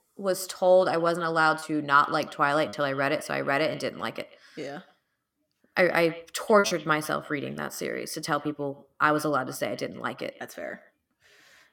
Was told I wasn't allowed to not like Twilight until I read it, so I read it and didn't like it. Yeah, I, I tortured myself reading that series to tell people I was allowed to say I didn't like it. That's fair.